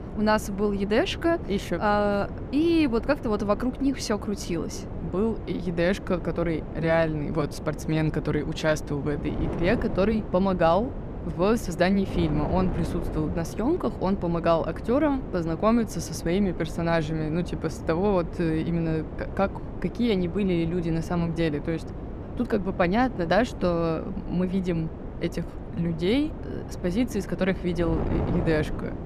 у нас был Едешка и и вот как-то вот вокруг них все крутилось. Был Едешка, который реальный вот спортсмен, который участвовал в этой игре, который помогал в создании фильма. Он присутствовал на съемках, он помогал актерам познакомиться со своими персонажами. Ну, типа, с того вот именно, как, какие они были люди на самом деле. То есть тут как бы понятно, да, что мы видим этих людей с позиции, с которых видел Едешка.